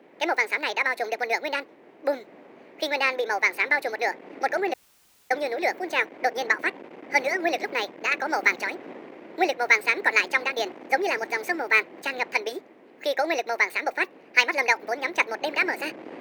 cái màu vàng xám này đã bao trùm được một nửa nguyên đan. Bùm! Khi nguyên đan bị màu vàng xám bao trùm một nửa, một cỗ nguyên lực giống như núi lửa phun trào, đột nhiên bạo phát hơn nữa nguyên lực lúc này đã có màu vàng trói nguyên lực màu vàng xám còn lại trong đan điền giống như là một dòng sông màu vàng tràn ngập thần bí khi cỗ nguyên lực màu vàng xám bộc phát hai mắt lâm động vốn nhắm chặt một đêm đã mở ra